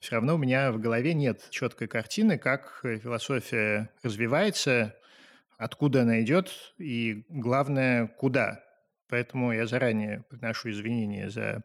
Все равно у меня в голове нет четкой картины, как философия развивается, откуда она идет и, главное, куда. Поэтому я заранее приношу извинения за